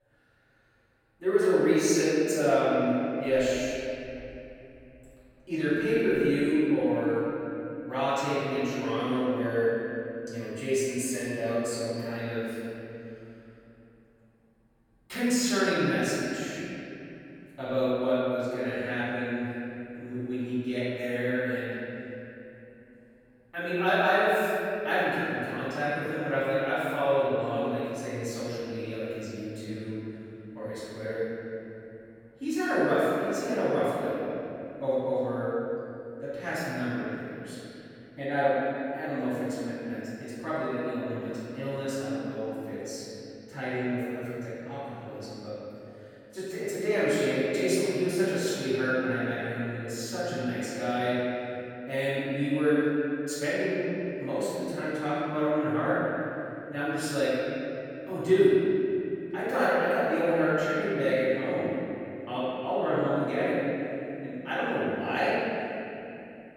there was a recent um ish. Either pay per view or raw taping in Toronto, where you know Jason sent out some kind of concerning message about what was going to happen w- when he'd get there. And I mean, I, I've I haven't kept in contact with him, but I've like I've followed along, like say his social media, like his YouTube or his Twitter. He's had a rough he's he had a rough go. Over the past number of years, and I don't I don't know if it's mental. it's probably like you know on the mental illness. I don't know if it's tied in with other things like alcoholism, but it's a, it's a damn shame. Jason, he was such a sweetheart when I met him. He was such a nice guy, and we were spending most of the time talking about Owen Hart. And I'm just like, oh dude, I got it. I got the Owen Hart tribute mag at home. I'll I'll run home and get it and i don't know why